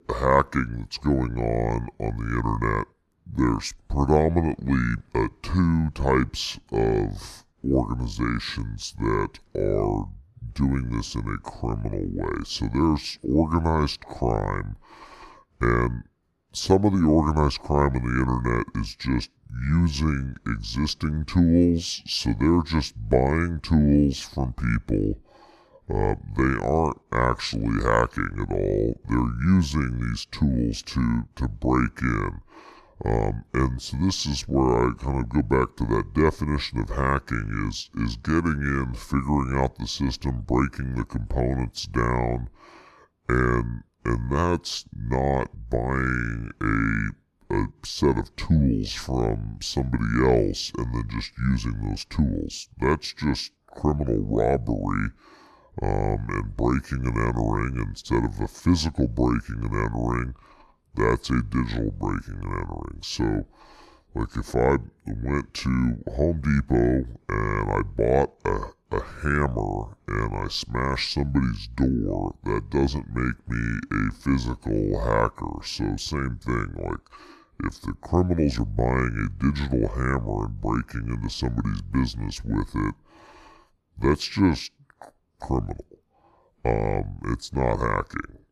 hacking that's going on on the internet, there's predominantly uh, two types of organizations that are doing this in a criminal way. So there's organized crime. and some of the organized crime on the internet is just using existing tools. So they're just buying tools from people. Uh, they aren't actually hacking at all. They're using these tools to, to break in, um, and so this is where I kind of go back to that definition of hacking is is getting in, figuring out the system, breaking the components down, and and that's not buying a a set of tools from somebody else and then just using those tools. That's just criminal robbery um, and breaking and entering instead of a physical breaking and entering. That's a digital breaking and entering. So. Like, if I went to Home Depot and I bought a, a hammer and I smashed somebody's door, that doesn't make me a physical hacker. So, same thing. Like, if the criminals are buying a digital hammer and breaking into somebody's business with it, that's just criminal. Um, it's not hacking.